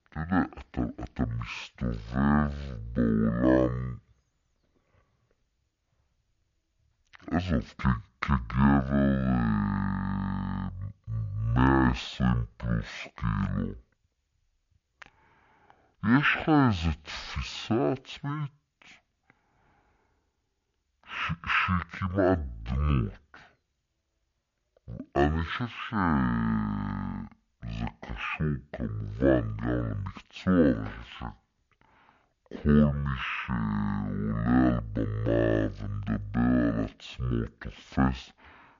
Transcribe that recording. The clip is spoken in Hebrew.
יודע, אתה, אתה מסתובב בעולם, עזוב, כ- כגבר uh, 120 פלוס קילו, יש לך איזו תפיסה עצמית ש- שהיא כמעט דמות. אני חושב שזה קשור כמובן גם למקצוע, אני חושב ש... כל מי שעולה על במה ומדבר על עצמו תופס,